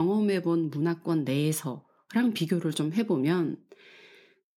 문화권 내에서랑 비교를 좀 해보면,